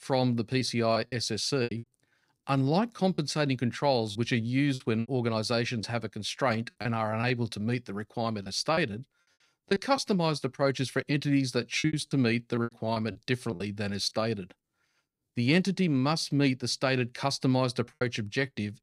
from the PCI SSC, unlike compensating controls which are used when organisations have a constraint and are unable to meet the requirement as stated, the customised approach is for entities that choose to meet the requirement differently than is stated. The entity must meet the stated customised approach objective